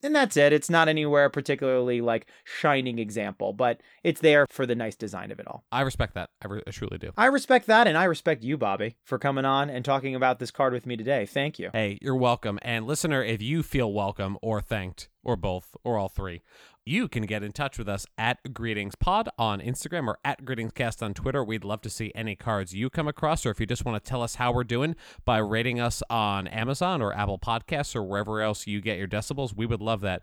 and that's it it's not anywhere particularly like shining example but it's there for the nice design of it all i respect that i, re- I truly do i respect that and i respect you bobby for coming on and talking about this card with me today thank you hey you're welcome and listener if you feel welcome or thanked or both or all three you can get in touch with us at greetings pod on instagram or at GreetingsCast on twitter we'd love to see any cards you come across or if you just want to tell us how we're doing by rating us on amazon or apple podcasts or wherever else you get your decibels we would love that